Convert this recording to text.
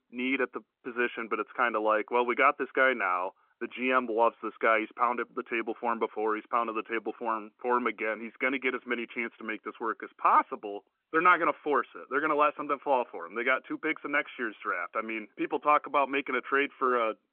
need at the position, but it's kind of like, well, we got this guy now. The GM loves this guy. He's pounded the table for him before. He's pounded the table form him, for him again. He's gonna get as many chances to make this work as possible. They're not gonna force it. They're gonna let something fall for him. They got two picks in next year's draft. I mean, people talk about making a trade for a,